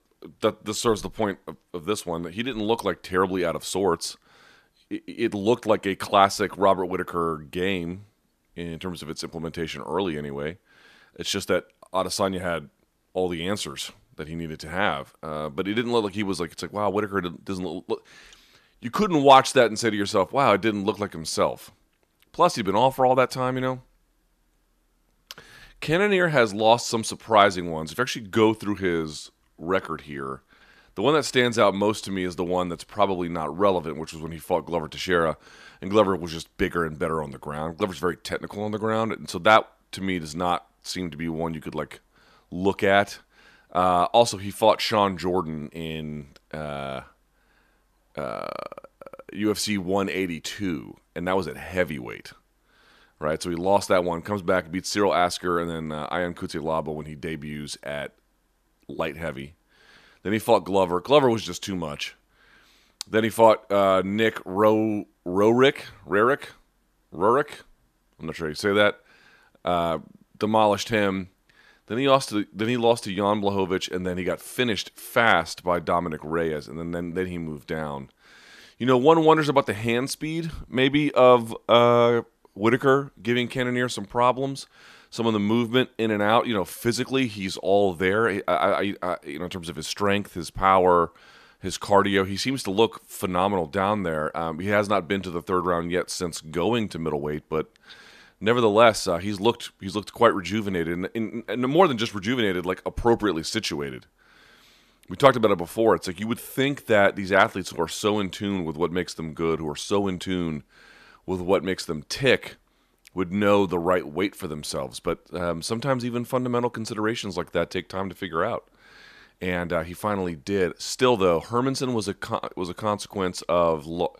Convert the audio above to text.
that this serves the point of, of this one that he didn't look like terribly out of sorts it, it looked like a classic robert whitaker game in, in terms of its implementation early anyway it's just that Adesanya had all the answers that he needed to have uh, but he didn't look like he was like it's like wow whitaker doesn't look, look. You couldn't watch that and say to yourself, wow, it didn't look like himself. Plus, he'd been off for all that time, you know? Canonier has lost some surprising ones. If you actually go through his record here, the one that stands out most to me is the one that's probably not relevant, which was when he fought Glover Teixeira. And Glover was just bigger and better on the ground. Glover's very technical on the ground. And so that, to me, does not seem to be one you could, like, look at. Uh, also, he fought Sean Jordan in. Uh, uh UFC 182 and that was at heavyweight, right? So he lost that one, comes back, beats Cyril Asker and then Ian uh, Kutsi Labo when he debuts at Light Heavy. Then he fought Glover. Glover was just too much. Then he fought uh, Nick Ro Rorick, Rarick, Rorick, I'm not sure how you say that, uh, Demolished him. Then he lost to then he lost to Jan Blahovich and then he got finished fast by Dominic Reyes and then, then, then he moved down, you know. One wonders about the hand speed maybe of uh Whitaker giving Canonneer some problems, some of the movement in and out. You know, physically he's all there. I, I, I you know in terms of his strength, his power, his cardio, he seems to look phenomenal down there. Um, he has not been to the third round yet since going to middleweight, but. Nevertheless, uh, he's looked he's looked quite rejuvenated, and, and, and more than just rejuvenated, like appropriately situated. We talked about it before. It's like you would think that these athletes who are so in tune with what makes them good, who are so in tune with what makes them tick, would know the right weight for themselves. But um, sometimes even fundamental considerations like that take time to figure out. And uh, he finally did. Still, though, Hermanson was a con- was a consequence of lo-